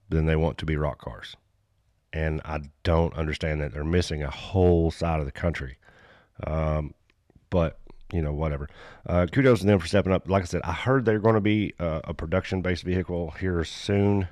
than they want to be rock cars. And I don't understand that they're missing a whole side of the country, um, but you know whatever. Uh, kudos to them for stepping up. Like I said, I heard they're going to be uh, a production-based vehicle here soon,